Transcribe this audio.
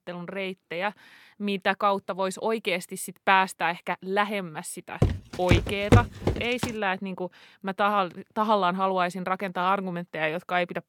reittejä, mitä kautta voisi oikeasti sitten päästä ehkä lähemmäs sitä oikeeta. Ei sillä, että niin kuin mä tahallaan haluaisin rakentaa argumentteja, jotka ei pidä